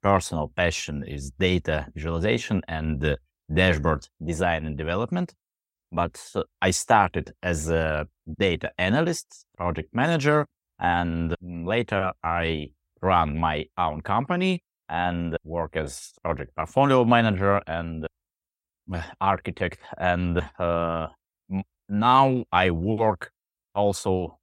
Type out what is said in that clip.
personal passion is data visualization and Dashboard design and development. But uh, I started as a data analyst, project manager, and later I run my own company and work as project portfolio manager and architect. And uh, now I work also